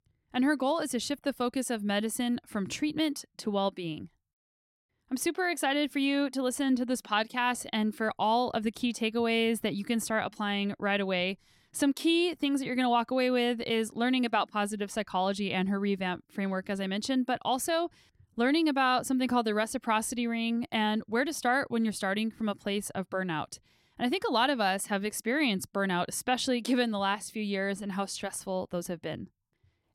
And her goal is to shift the focus of medicine from treatment to well-being i'm super excited for you to listen to this podcast and for all of the key takeaways that you can start applying right away some key things that you're going to walk away with is learning about positive psychology and her revamp framework as i mentioned but also learning about something called the reciprocity ring and where to start when you're starting from a place of burnout and i think a lot of us have experienced burnout especially given the last few years and how stressful those have been